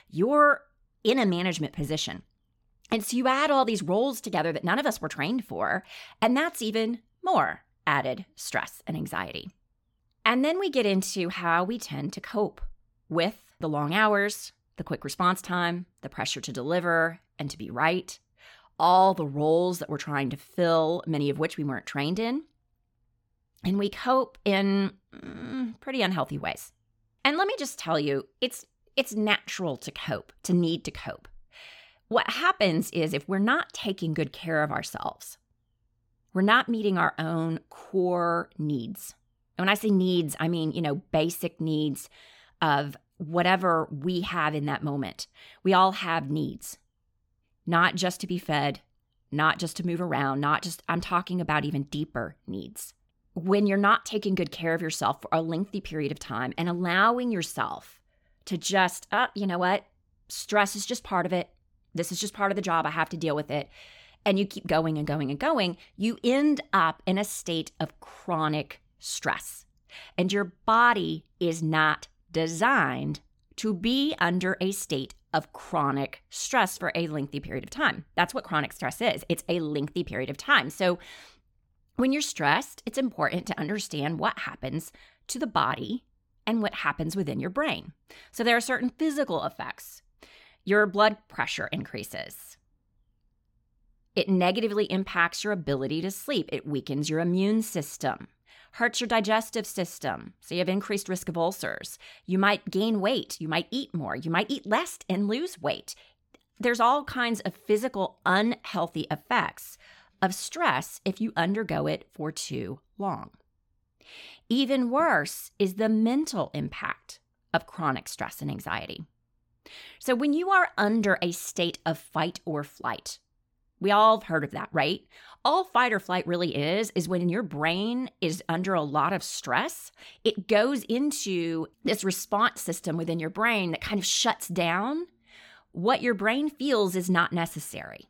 you're in a management position. And so you add all these roles together that none of us were trained for, and that's even more added stress and anxiety. And then we get into how we tend to cope with the long hours, the quick response time, the pressure to deliver and to be right, all the roles that we're trying to fill, many of which we weren't trained in. And we cope in Pretty unhealthy ways. And let me just tell you, it's, it's natural to cope, to need to cope. What happens is if we're not taking good care of ourselves, we're not meeting our own core needs. And when I say needs, I mean, you know, basic needs of whatever we have in that moment. We all have needs, not just to be fed, not just to move around, not just, I'm talking about even deeper needs. When you're not taking good care of yourself for a lengthy period of time and allowing yourself to just, oh, you know what, stress is just part of it. This is just part of the job. I have to deal with it. And you keep going and going and going, you end up in a state of chronic stress. And your body is not designed to be under a state of chronic stress for a lengthy period of time. That's what chronic stress is it's a lengthy period of time. So, when you're stressed, it's important to understand what happens to the body and what happens within your brain. So there are certain physical effects. Your blood pressure increases. It negatively impacts your ability to sleep. It weakens your immune system. Hurts your digestive system. So you have increased risk of ulcers. You might gain weight, you might eat more, you might eat less and lose weight. There's all kinds of physical unhealthy effects. Of stress if you undergo it for too long. Even worse is the mental impact of chronic stress and anxiety. So, when you are under a state of fight or flight, we all have heard of that, right? All fight or flight really is, is when your brain is under a lot of stress, it goes into this response system within your brain that kind of shuts down what your brain feels is not necessary